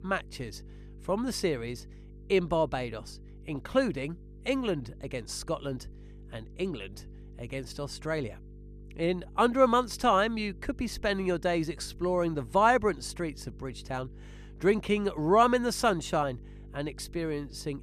matches from the series in Barbados, including england against scotland and england against australia. in under a month's time you could be spending your days exploring the vibrant streets of bridgetown, drinking rum in the sunshine and experiencing